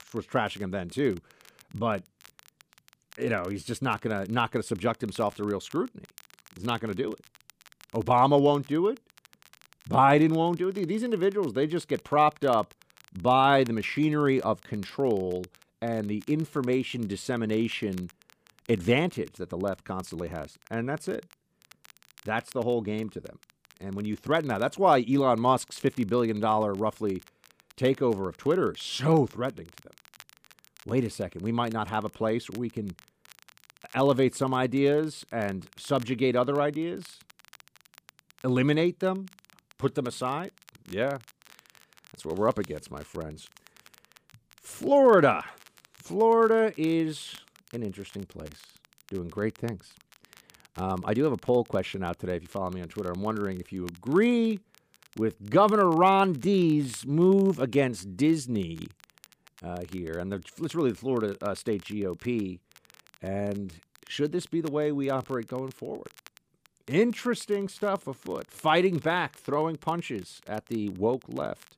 i was trashing him then too but you know he's just not going not gonna to subject himself to real scrutiny he's not going to do it obama won't do it biden won't do it these individuals they just get propped up by the machinery of control and the information dissemination advantage that the left constantly has. And that's it. That's the whole game to them. And when you threaten that, that's why Elon Musk's $50 billion roughly takeover of Twitter is so threatening to them. Wait a second. We might not have a place where we can elevate some ideas and subjugate other ideas, eliminate them, put them aside. Yeah, that's what we're up against, my friends. Florida. Florida is an interesting place, doing great things. Um, I do have a poll question out today. If you follow me on Twitter, I'm wondering if you agree with Governor Ron Dees' move against Disney uh, here, and the, it's really the Florida uh, State GOP. And should this be the way we operate going forward? Interesting stuff afoot, fighting back, throwing punches at the woke left.